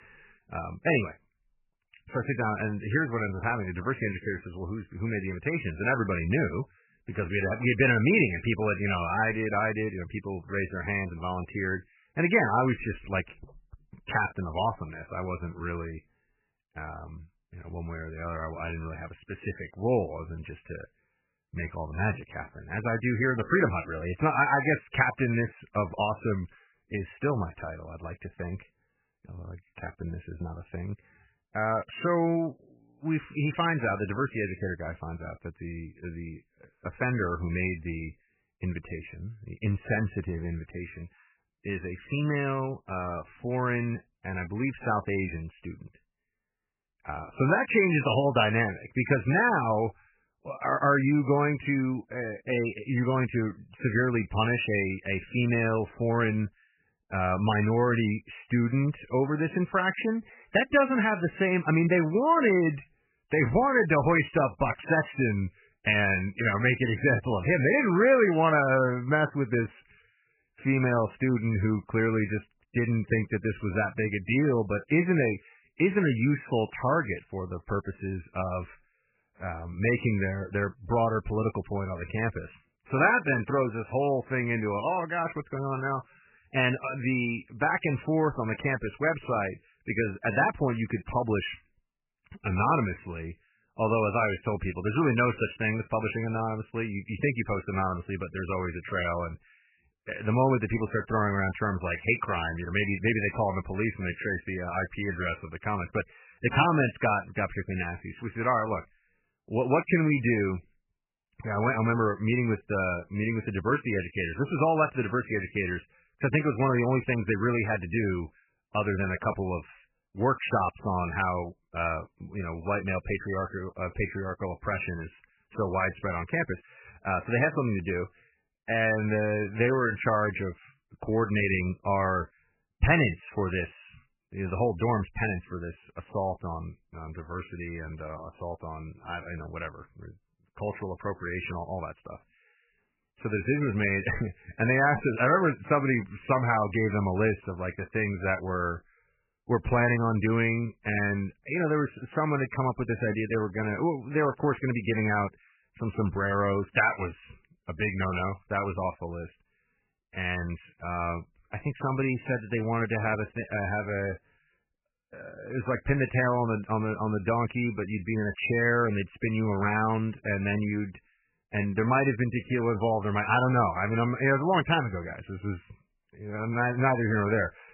Um, anyway, so I sit down, and here's what ends up happening. The diversity educator says, "Well, who's who made the invitations?" And everybody knew because we had we had been in a meeting, and people had you know I did, I did. You know, people raised their hands and volunteered. And again, I was just like captain of awesomeness. I wasn't really um, you know one way or the other. I, I didn't really have a specific role other than just to. Make all the magic happen, as I do here in the Freedom Hut. Really, it's not. I guess captainness of awesome is still my title. I'd like to think uh, captainness is not a thing. Uh, so we he finds out the diversity educator guy finds out that the the offender who made the invitation, the insensitive invitation, is a female uh, foreign and I believe South Asian student. Uh, so that changes the whole dynamic because now. Are, are you going to uh, a you going to severely punish a a female foreign uh, minority student over this infraction? That doesn't have the same. I mean, they wanted they wanted to hoist up Buck Sexton and you know make an example of him. They didn't really want to mess with this female student who clearly just didn't think that this was that big a deal. But isn't a isn't a useful target for the purposes of um, making their their broader political point on the campus, so that then throws this whole thing into a oh gosh what's going on now, and uh, the back and forth on the campus website because at that point you could publish anonymously, although as I always told people there's really no such thing as publishing anonymously. You you think you post anonymously, but there's always a trail, and the moment that people start throwing around terms like hate crime, you know maybe maybe they call in the police and they trace the uh, IP address of the comments, but the comments got got particularly nasty, so we said all right look. What what can we do? I went. I remember meeting with uh, meeting with the diversity educators. This was all left to the diversity educators because I think it was one of the only things they really had to do, other than a couple of workshops on how uh, you know white male patriarchal uh, patriarchal oppression is so widespread on campus. Uh, so they had something to do, and uh, they were in charge of coordinating our penance for this. You know, the whole dorm's penance for this assault on, on diversity and uh, assault on i don't know whatever cultural appropriation all, all that stuff so the decision was made and they asked us i remember somebody somehow gave them a list of like the things that were were planning on doing and you know there was someone had come up with this idea they were gonna they were of course going to be giving out some sombreros that was a big no no that was off the list and uh I think somebody said that they wanted to have a thi- uh, have a uh, it was like pin the tail on the on the on the donkey, but you'd be in a chair and they'd spin you around, and then you'd and there might have been tequila involved. There might I don't know. I mean, i you know, it was a long time ago, guys. This is you know, n- neither here nor there.